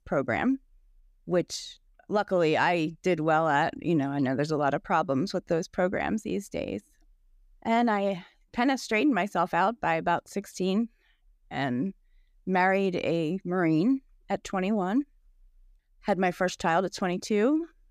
program, which luckily I did well at. You know, I know there's a lot of problems with those programs these days. And I kind of straightened myself out by about 16 and married a Marine at 21, had my first child at 22.